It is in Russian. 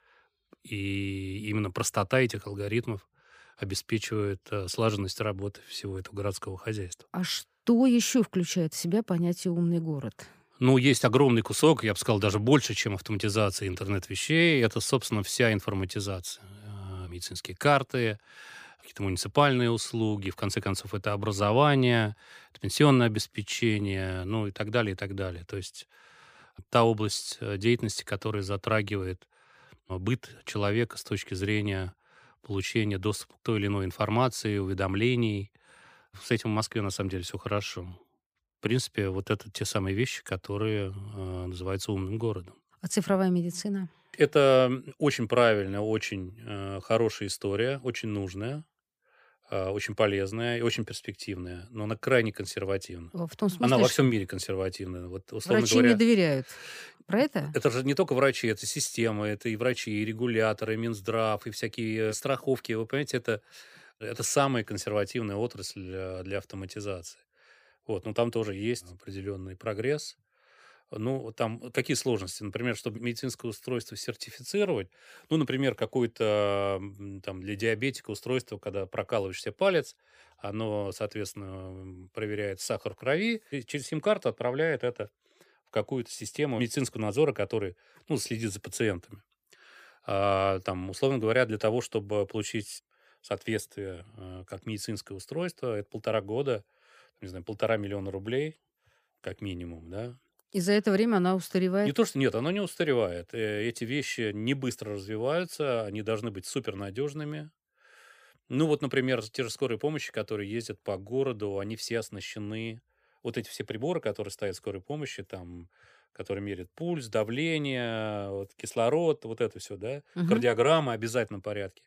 И именно простота этих алгоритмов обеспечивает слаженность работы всего этого городского хозяйства. А что еще включает в себя понятие «умный город»? Ну, есть огромный кусок, я бы сказал, даже больше, чем автоматизация интернет-вещей. Это, собственно, вся информатизация. Медицинские карты какие-то муниципальные услуги, в конце концов, это образование, это пенсионное обеспечение, ну и так далее, и так далее. То есть та область деятельности, которая затрагивает быт человека с точки зрения получения доступа к той или иной информации, уведомлений. С этим в Москве, на самом деле, все хорошо. В принципе, вот это те самые вещи, которые называются умным городом. А цифровая медицина? Это очень правильно, очень хорошая история, очень нужная очень полезная и очень перспективная, но она крайне консервативна. О, в том смысле, она что во всем мире консервативная. Вот, врачи говоря, не доверяют про это. Это же не только врачи, это система, это и врачи, и регуляторы, и Минздрав, и всякие страховки. Вы понимаете, это это самая консервативная отрасль для, для автоматизации. Вот, но там тоже есть определенный прогресс. Ну, там какие сложности? Например, чтобы медицинское устройство сертифицировать, ну, например, какое-то там для диабетика устройство, когда прокалываешься палец, оно, соответственно, проверяет сахар в крови и через сим-карту отправляет это в какую-то систему медицинского надзора, который ну, следит за пациентами. А, там, условно говоря, для того, чтобы получить соответствие как медицинское устройство, это полтора года, не знаю, полтора миллиона рублей, как минимум, да, и за это время она устаревает. Не то, что нет, она не устаревает. Эти вещи не быстро развиваются, они должны быть супернадежными. Ну, вот, например, те же скорые помощи, которые ездят по городу, они все оснащены. Вот эти все приборы, которые стоят в скорой помощи, там, которые мерят пульс, давление, вот, кислород вот это все, да? угу. кардиограммы в обязательном порядке.